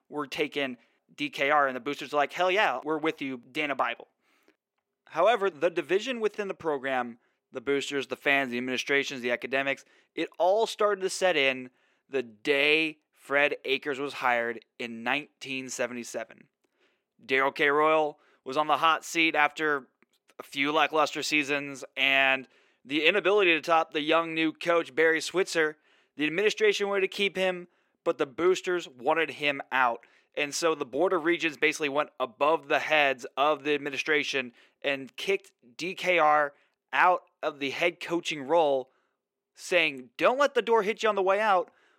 We're taking. DKR and the boosters are like, hell yeah, we're with you, Dana Bible. However, the division within the program, the boosters, the fans, the administrations, the academics, it all started to set in the day Fred Akers was hired in 1977. Daryl K. Royal was on the hot seat after a few lackluster seasons and the inability to top the young new coach, Barry Switzer. The administration wanted to keep him, but the boosters wanted him out. And so the Board of Regents basically went above the heads of the administration and kicked DKR out of the head coaching role, saying, Don't let the door hit you on the way out,